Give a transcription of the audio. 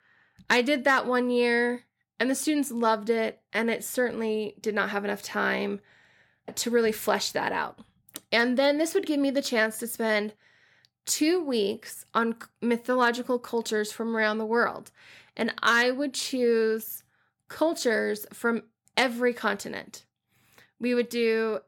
I did that one year, and the students loved it, and it certainly did not have enough time to really flesh that out. And then this would give me the chance to spend Two weeks on mythological cultures from around the world, and I would choose cultures from every continent. We would do